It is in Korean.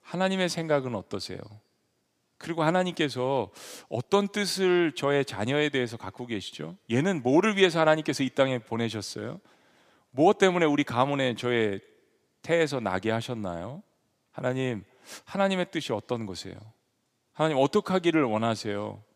하나님의 생각은 어떠세요? 그리고 하나님께서 어떤 뜻을 저의 자녀에 대해서 갖고 계시죠? 얘는 뭐를 위해서 하나님께서 이 땅에 보내셨어요? 무엇 때문에 우리 가문의 저의 태에서 나게 하셨나요? 하나님, 하나님의 뜻이 어떤 이에요 하나님, 어떡하기를 원하세요?